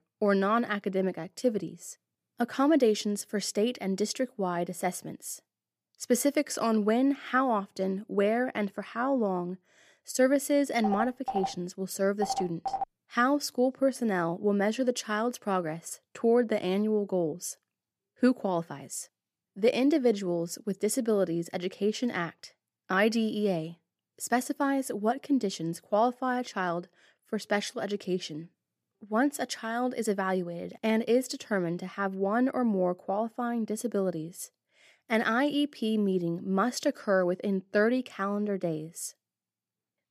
or non academic activities, accommodations for state and district wide assessments, specifics on when, how often, where, and for how long services and modifications will serve the student, how school personnel will measure the child's progress toward the annual goals, who qualifies. The Individuals with Disabilities Education Act. IDEA specifies what conditions qualify a child for special education. Once a child is evaluated and is determined to have one or more qualifying disabilities, an IEP meeting must occur within 30 calendar days.